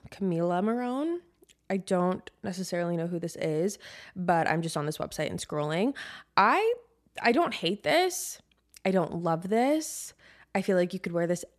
Camilla Marone. I don't necessarily know who this is, but I'm just on this website and scrolling. I I don't hate this. I don't love this. I feel like you could wear this